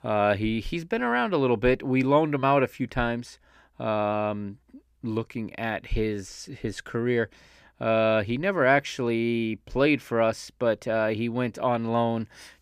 Uh, he has been around a little bit. We loaned him out a few times. Um, looking at his his career, uh, he never actually played for us, but uh, he went on loan